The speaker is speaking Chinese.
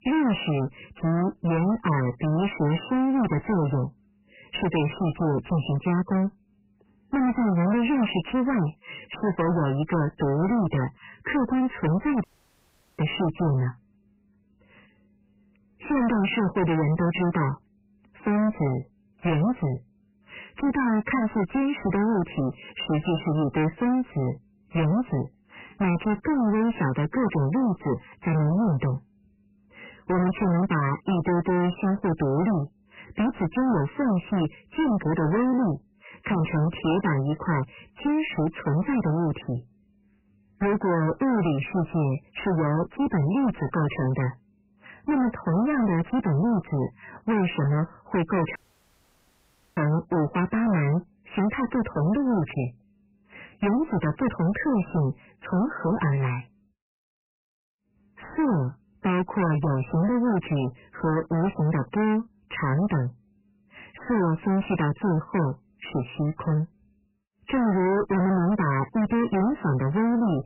认识及眼耳鼻舌身意的作用。是对世界进行加工。那么，在人的认识之外，是否有一个独立的客观存在的世界呢？现代社会的人都知道，分子、原子，知道看似坚实的物体，实际是一堆分子、原子乃至更微小的各种粒子在那儿运动。我们却能把一堆堆相互独立。彼此间有缝隙间隔的微粒，看成铁板一块坚实存在的物体。如果物理世界是由基本粒子构成的，那么同样的基本粒子为什么会构成五花八门、形态不同的物质？原子的不同特性从何而来？色包括有形的物质和无形的波长等。色分析到最后是虚空，正如我们能把一堆零散的微粒